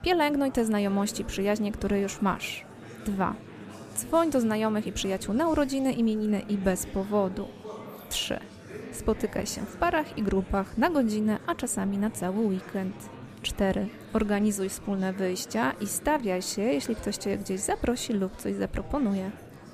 pielęgnuj te znajomości i przyjaźnie, które już masz. 2. dzwoń do znajomych i przyjaciół na urodziny, imieniny i bez powodu. 3. spotykaj się w parach i grupach na godzinę, a czasami na cały weekend. 4. organizuj wspólne wyjścia i stawiaj się, jeśli ktoś cię gdzieś zaprosi lub coś zaproponuje.